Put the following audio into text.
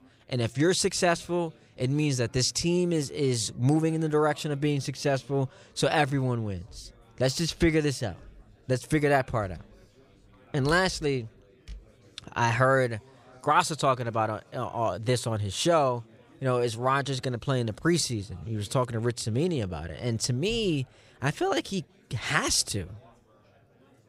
And if you're successful, it means that this team is is moving in the direction of being successful, so everyone wins. Let's just figure this out. Let's figure that part out. And lastly, I heard Grasso talking about this on his show. You know, is Rodgers going to play in the preseason? He was talking to Rich Cimini about it. And to me, I feel like he has to.